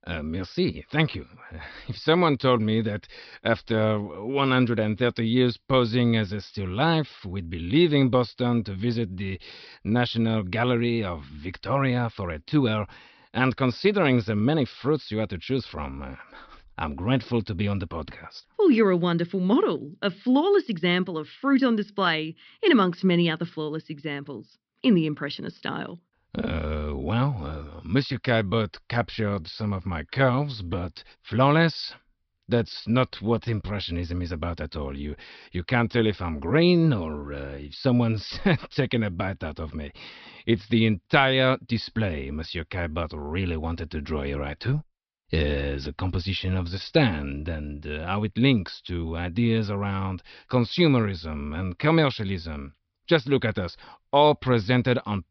Uh, merci, thank you. If someone told me that after 130 years posing as a still life, we'd be leaving Boston to visit the National Gallery of Victoria for a tour, and considering the many fruits you had to choose from, uh, I'm grateful to be on the podcast. Well, you're a wonderful model, a flawless example of fruit on display, in amongst many other flawless examples in the impressionist style. Uh, well, uh, Monsieur Caillebotte captured some of my curves, but flawless—that's not what impressionism is about at all. You—you you can't tell if I'm green or uh, if someone's taken a bite out of me. It's the entire display. Monsieur Caillebotte really wanted to draw your right eye to. Uh, the composition of the stand and uh, how it links to ideas around consumerism and commercialism. Just look at us, all presented on